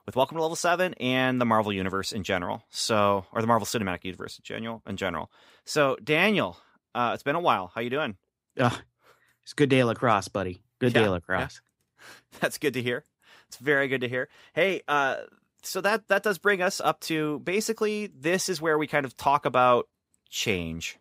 with welcome to level 7 and the marvel universe in general so or the marvel cinematic universe in general, in general. so daniel uh, it's been a while how you doing uh, it's good day lacrosse buddy good yeah. day lacrosse yeah. that's good to hear it's very good to hear hey uh, so that that does bring us up to basically this is where we kind of talk about change